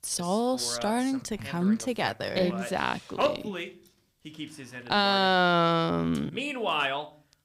all starting to come together. Exactly. Um